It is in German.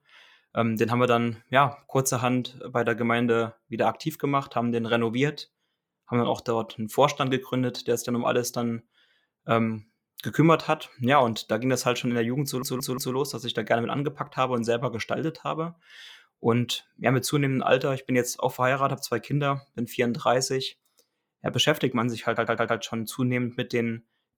den haben wir dann, ja, kurzerhand bei der Gemeinde wieder aktiv gemacht, haben den renoviert, haben dann auch dort einen Vorstand gegründet, der ist dann um alles dann... Ähm, Gekümmert hat. Ja, und da ging das halt schon in der Jugend so los, dass ich da gerne mit angepackt habe und selber gestaltet habe. Und ja, mit zunehmendem Alter, ich bin jetzt auch verheiratet, habe zwei Kinder, bin 34, ja, beschäftigt man sich halt schon zunehmend mit den